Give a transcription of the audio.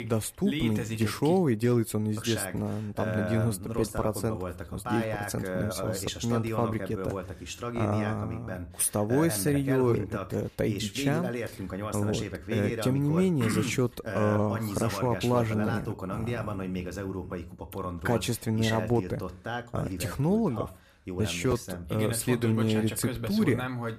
доступный, дешевый, делается он, естественно, там на 95%, 99% на всего ассортимент фабрики это кустовое сырье, это тайдича. Вот. Тем не менее, за счет э, хорошо отлаженной, и э, качественной работы э, технологов, за счет э, следования рецептуре,